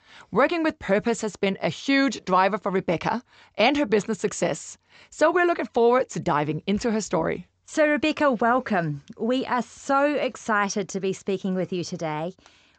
Working with purpose has been a huge driver for Rebecca and her business success. So, we're looking forward to diving into her story. So, Rebecca, welcome. We are so excited to be speaking with you today.